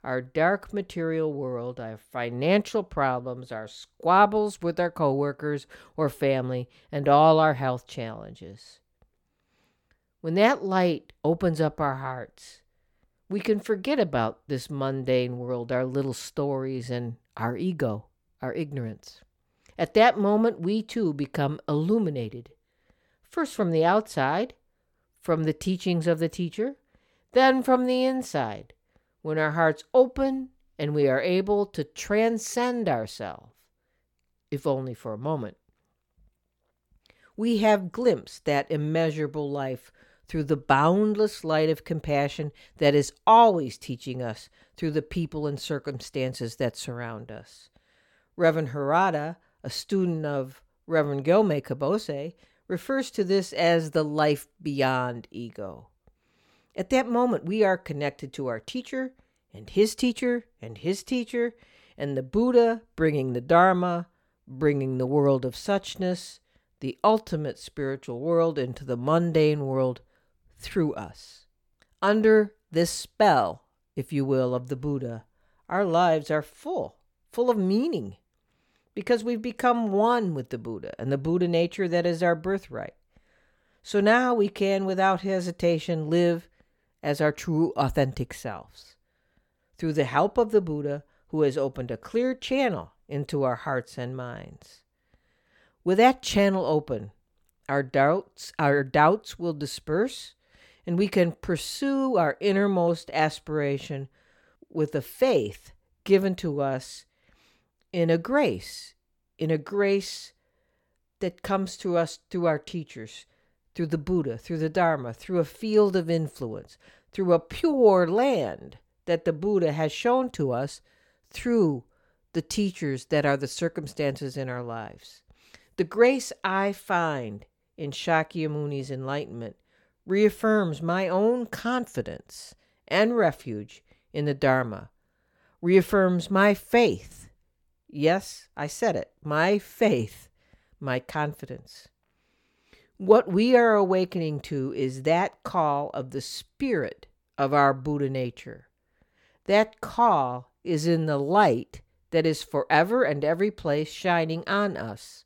our dark material world, our financial problems, our squabbles with our co workers or family, and all our health challenges. When that light opens up our hearts, we can forget about this mundane world, our little stories, and our ego, our ignorance. At that moment, we too become illuminated, first from the outside, from the teachings of the teacher, then from the inside, when our hearts open and we are able to transcend ourselves, if only for a moment. We have glimpsed that immeasurable life through the boundless light of compassion that is always teaching us through the people and circumstances that surround us. reverend Harada, a student of reverend gome kabose, refers to this as the life beyond ego. at that moment we are connected to our teacher and his teacher and his teacher and the buddha bringing the dharma, bringing the world of suchness, the ultimate spiritual world into the mundane world through us under this spell if you will of the buddha our lives are full full of meaning because we've become one with the buddha and the buddha nature that is our birthright so now we can without hesitation live as our true authentic selves through the help of the buddha who has opened a clear channel into our hearts and minds with that channel open our doubts our doubts will disperse and we can pursue our innermost aspiration with a faith given to us in a grace, in a grace that comes to us through our teachers, through the Buddha, through the Dharma, through a field of influence, through a pure land that the Buddha has shown to us through the teachers that are the circumstances in our lives. The grace I find in Shakyamuni's enlightenment. Reaffirms my own confidence and refuge in the Dharma, reaffirms my faith. Yes, I said it, my faith, my confidence. What we are awakening to is that call of the spirit of our Buddha nature. That call is in the light that is forever and every place shining on us,